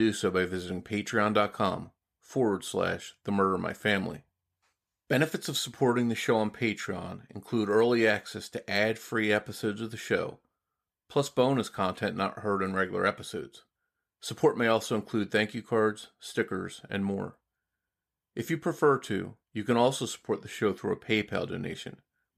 so by visiting patreon.com forward slash the murder my family. Benefits of supporting the show on Patreon include early access to ad free episodes of the show, plus bonus content not heard in regular episodes. Support may also include thank you cards, stickers, and more. If you prefer to, you can also support the show through a PayPal donation